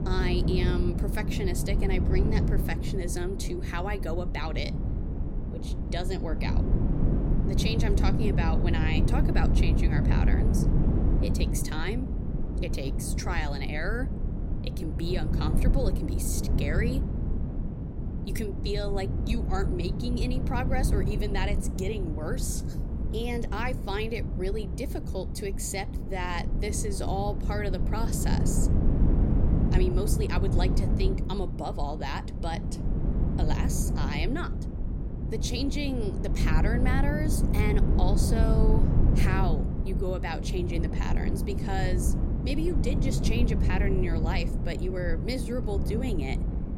I am perfectionistic and I bring that perfectionism to how I go about it, which doesn't work out. The change I'm talking about when I talk about changing our patterns, it takes time. It takes trial and error. It can be uncomfortable, it can be scary. You can feel like you aren't making any progress or even that it's getting worse. And I find it really difficult to accept that this is all part of the process. I mean, mostly I would like to think I'm above all that, but alas, I am not. The changing the pattern matters, and also how you go about changing the patterns, because maybe you did just change a pattern in your life, but you were miserable doing it,